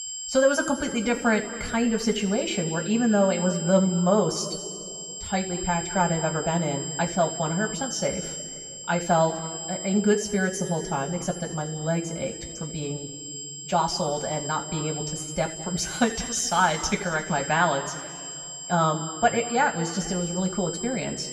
So there was a completely different kind of situation where, even though it was the most tightly packed crowd I've ever been in, I felt 100% safe. I felt in good spirits the whole time, except that my legs ached from being jostled and not being able to step from side to side to correct my balance. Um, but it, yeah, it was just it was a really cool experience,